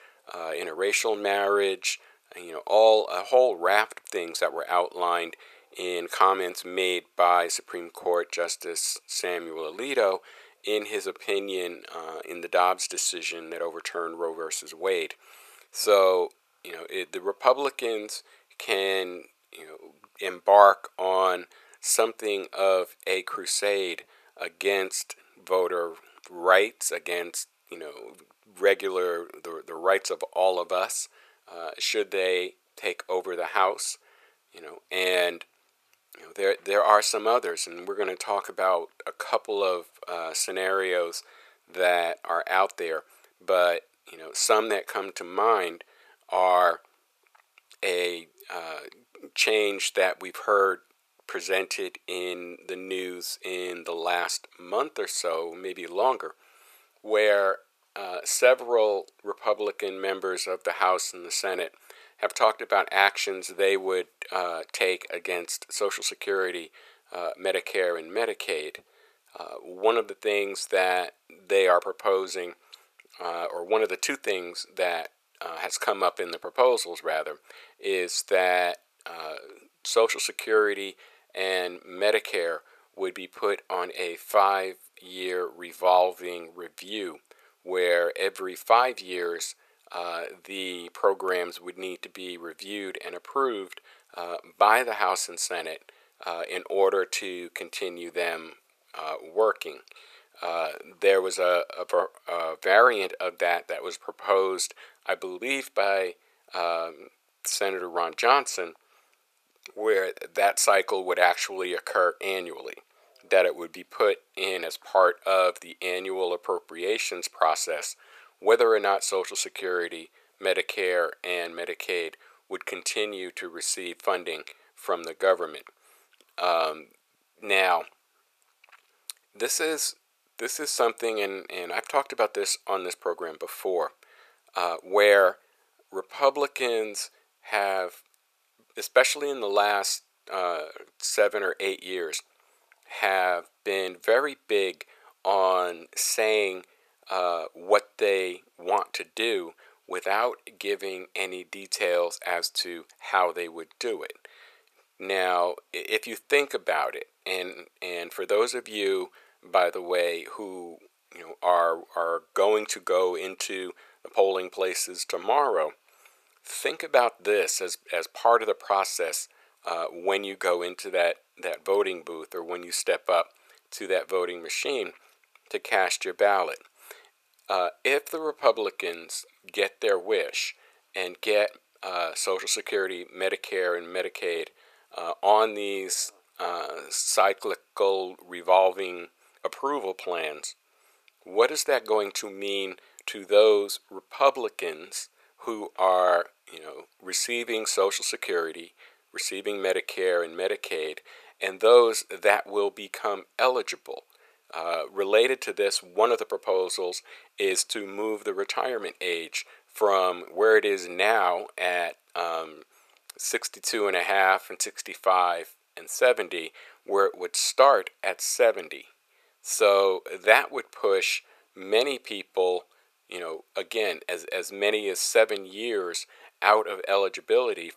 uh, interracial marriage, you know all a whole raft of things that were outlined, in comments made by Supreme Court Justice Samuel Alito in his opinion uh, in the Dobbs decision that overturned Roe versus Wade. So, you know, it, the Republicans can, you know, embark on something of a crusade against voter rights, against, you know, regular, the, the rights of all of us, uh, should they take over the House, you know, and, you know, there, there are some others and we're going to talk about a couple of uh, scenarios that are out there, but you know some that come to mind are a uh, change that we've heard presented in the news in the last month or so, maybe longer, where uh, several Republican members of the House and the Senate, have talked about actions they would uh, take against Social Security, uh, Medicare, and Medicaid. Uh, one of the things that they are proposing, uh, or one of the two things that uh, has come up in the proposals rather, is that uh, Social Security and Medicare would be put on a five-year revolving review, where every five years. Uh, the programs would need to be reviewed and approved uh, by the House and Senate uh, in order to continue them uh, working. Uh, there was a, a, a variant of that that was proposed, I believe, by um, Senator Ron Johnson, where that cycle would actually occur annually, that it would be put in as part of the annual appropriations process whether or not social security medicare and medicaid would continue to receive funding from the government um, now this is this is something and, and i've talked about this on this program before uh, where republicans have especially in the last uh, seven or eight years have been very big on saying uh, what they want to do without giving any details as to how they would do it. Now, if you think about it, and, and for those of you, by the way, who you know, are, are going to go into the polling places tomorrow, think about this as, as part of the process uh, when you go into that, that voting booth or when you step up to that voting machine to cast your ballot. Uh, if the Republicans get their wish and get uh, Social Security, Medicare, and Medicaid uh, on these uh, cyclical revolving approval plans, what is that going to mean to those Republicans who are you know, receiving Social Security, receiving Medicare and Medicaid, and those that will become eligible? Uh, related to this, one of the proposals is to move the retirement age from where it is now at um, 62 and a half and 65 and 70 where it would start at 70. So that would push many people, you know, again, as, as many as seven years out of eligibility